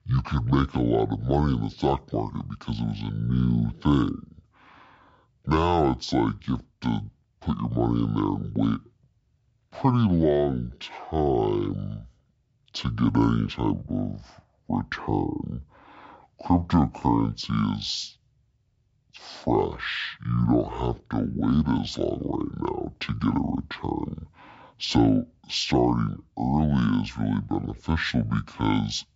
you could make a lot of money in the stock market because it was a new thing. Now it's like you have to put your money in there and wait. Pretty long time to get any type of return. Cryptocurrency is fresh. You don't have to wait as long right now to get a return. So, starting early is really beneficial because